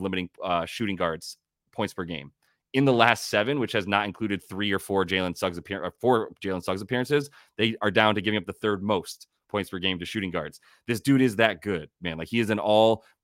limiting uh, shooting guards points per game. In the last seven, which has not included three or four Jalen Suggs or four Jalen Suggs appearances, they are down to giving up the third most points per game to shooting guards. This dude is that good, man! Like he is an all